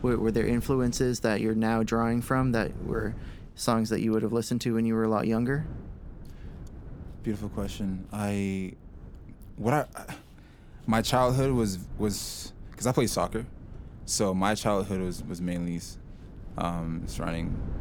were there influences that you're now drawing from that were songs that you would have listened to when you were a lot younger beautiful question i what i my childhood was was because i played soccer so my childhood was was mainly um, surrounding